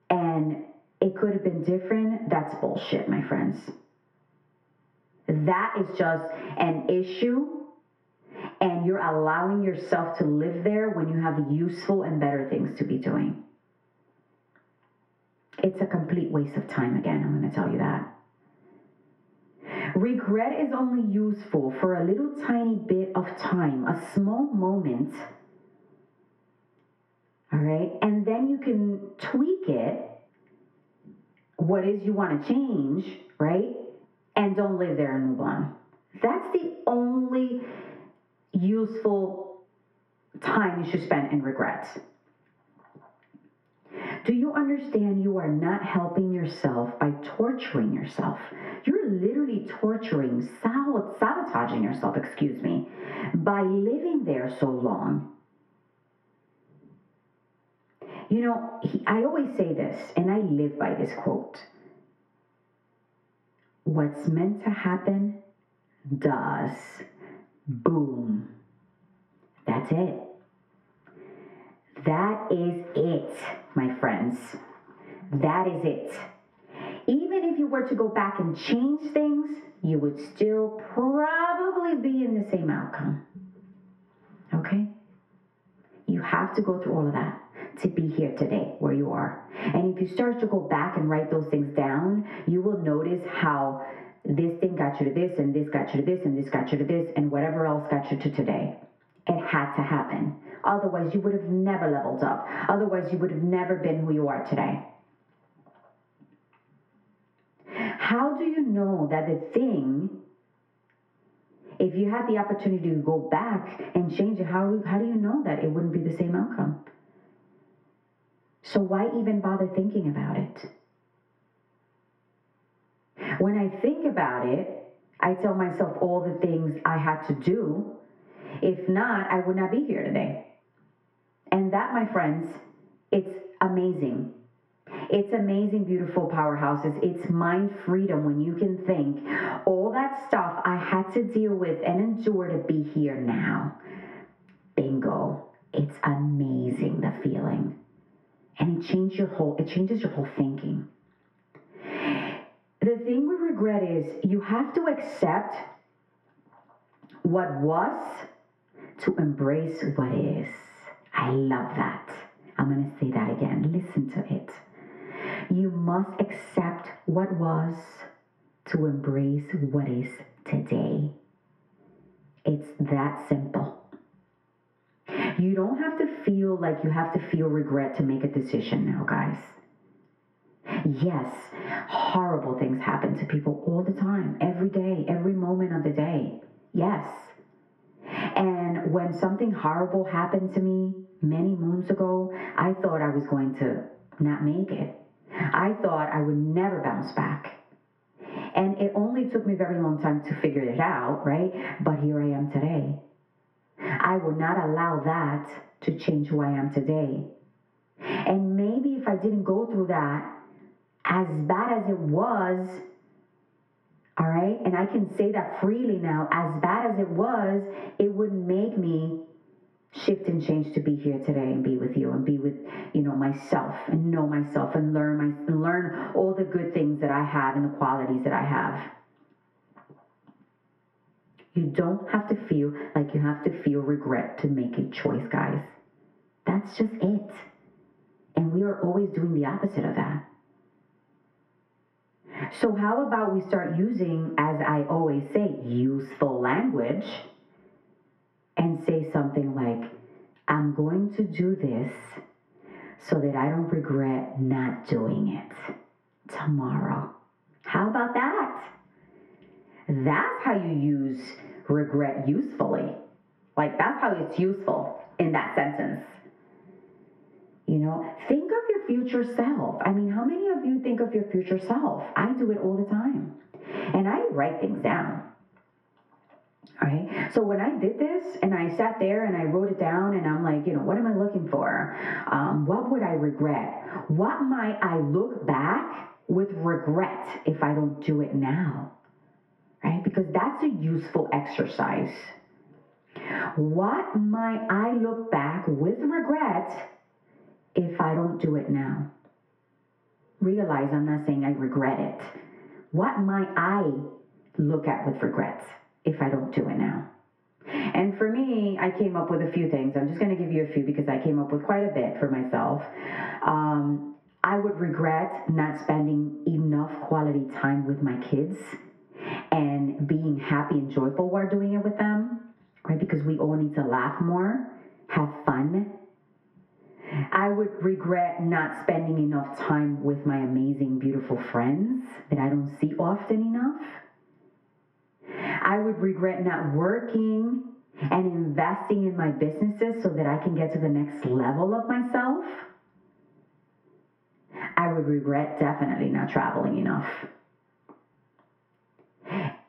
and it could have been different, that's bullshit, my friends. That is just an issue and you're allowing yourself to live there when you have useful and better things to be doing. It's a complete waste of time again, I'm going to tell you that. Regret is only useful for a little tiny bit of time, a small moment. All right. And then you can tweak it, what is you want to change, right? And don't live there and move on. That's the only useful time you should spend in regret. Do you understand you are not helping yourself by torturing yourself? You're literally torturing, sabotaging yourself, excuse me, by living there so long. You know, he, I always say this, and I live by this quote. What's meant to happen does. Boom. That's it. That is it. My friends, that is it. Even if you were to go back and change things, you would still probably be in the same outcome. Okay? You have to go through all of that to be here today where you are. And if you start to go back and write those things down, you will notice how this thing got you to this, and this got you to this, and this got you to this, and whatever else got you to today. It had to happen otherwise you would have never leveled up otherwise you would have never been who you are today how do you know that the thing if you had the opportunity to go back and change it how do, how do you know that it wouldn't be the same outcome so why even bother thinking about it when I think about it I tell myself all the things I had to do if not I would not be here today and that my friends it's amazing it's amazing beautiful powerhouses it's mind freedom when you can think all that stuff i had to deal with and endure to be here now bingo it's amazing the feeling and it changes your whole it changes your whole thinking the thing we regret is you have to accept what was to embrace what is I love that. I'm going to say that again. Listen to it. You must accept what was to embrace what is today. It's that simple. You don't have to feel like you have to feel regret to make a decision now, guys. Yes, horrible things happen to people all the time, every day, every moment of the day. Yes. And when something horrible happened to me, Many moons ago, I thought I was going to not make it. I thought I would never bounce back. And it only took me very long time to figure it out, right? But here I am today. I will not allow that to change who I am today. And maybe if I didn't go through that, as bad as it was, all right? And I can say that freely now, as bad as it was, it wouldn't make me shift and change to be here today and be with you and be with you know myself and know myself and learn my and learn all the good things that i have and the qualities that i have you don't have to feel like you have to feel regret to make a choice guys that's just it and we are always doing the opposite of that so how about we start using as i always say useful language and say something like, I'm going to do this so that I don't regret not doing it tomorrow. How about that? That's how you use regret usefully. Like, that's how it's useful in that sentence. You know, think of your future self. I mean, how many of you think of your future self? I do it all the time, and I write things down. All right. So when I did this and I sat there and I wrote it down and I'm like, you know, what am I looking for? Um, what would I regret? What might I look back with regret if I don't do it now? Right? Because that's a useful exercise. What might I look back with regret if I don't do it now? Realize I'm not saying I regret it. What might I look at with regrets? If I don't do it now. And for me, I came up with a few things. I'm just going to give you a few because I came up with quite a bit for myself. Um, I would regret not spending enough quality time with my kids and being happy and joyful while doing it with them, right? Because we all need to laugh more, have fun. I would regret not spending enough time with my amazing, beautiful friends that I don't see often enough. I would regret not working and investing in my businesses so that I can get to the next level of myself. I would regret definitely not traveling enough,